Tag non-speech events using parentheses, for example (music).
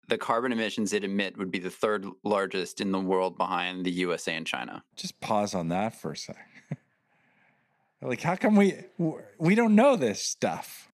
The carbon emissions it emit would be the third largest in the world behind the u s a and China. Just pause on that for a sec (laughs) like how come we we don't know this stuff,